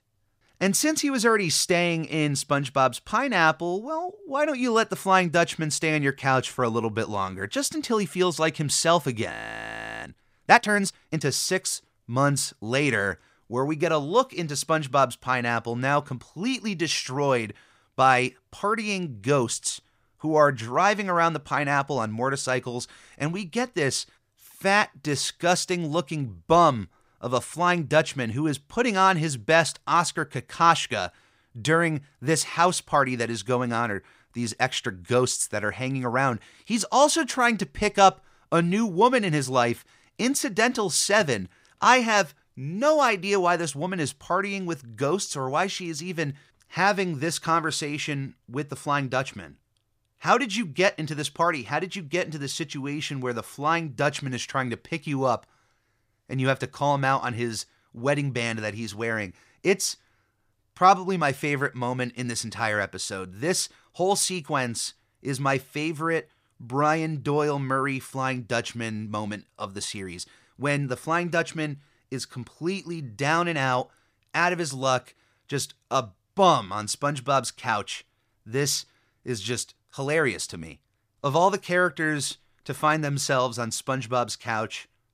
And since he was already staying in SpongeBob's Pineapple, well, why don't you let the Flying Dutchman stay on your couch for a little bit longer, just until he feels like himself again? That turns into six months later. Where we get a look into SpongeBob's pineapple, now completely destroyed by partying ghosts who are driving around the pineapple on motorcycles. And we get this fat, disgusting looking bum of a flying Dutchman who is putting on his best Oscar Kokoshka during this house party that is going on, or these extra ghosts that are hanging around. He's also trying to pick up a new woman in his life. Incidental Seven, I have. No idea why this woman is partying with ghosts or why she is even having this conversation with the Flying Dutchman. How did you get into this party? How did you get into the situation where the Flying Dutchman is trying to pick you up and you have to call him out on his wedding band that he's wearing? It's probably my favorite moment in this entire episode. This whole sequence is my favorite Brian Doyle Murray Flying Dutchman moment of the series. When the Flying Dutchman is completely down and out, out of his luck, just a bum on SpongeBob's couch. This is just hilarious to me. Of all the characters to find themselves on SpongeBob's couch,